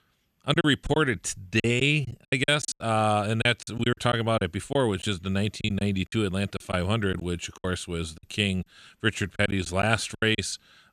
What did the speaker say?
Underreported today, I guess, uh, and that's we were talking about it before, which is the 1992 Atlanta 500, which of course was the King Richard Petty's last race.